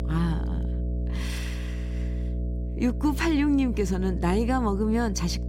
아, 육구팔육님께서는 나이가 먹으면